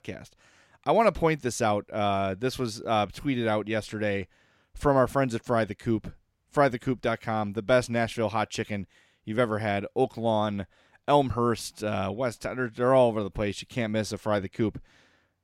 I want to point this out. Uh, this was uh, tweeted out yesterday from our friends at Fry the Coop, frythecoop.com. The best Nashville hot chicken you've ever had. Oaklawn, Elmhurst, uh, West—they're all over the place. You can't miss a Fry the Coop.